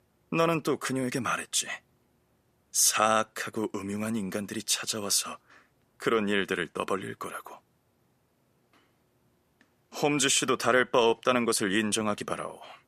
너는 또 그녀에게 말했지. 사악하고 음흉한 인간들이 찾아와서 그런 일들을 떠벌릴 거라고. 홈즈씨도 다를 바 없다는 것을 인정하기 바라오.